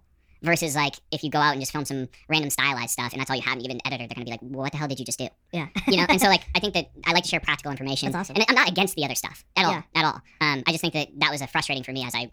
versus like if you go out and just film some random stylized stuff, and that's all you have, and you give it an editor, they're gonna be like, "What the hell did you just do?" Yeah, you know. And so, like, I think that I like to share practical information. That's awesome. And I'm not against the other stuff at all, yeah. at all. Um, I just think that that was a frustrating for me as I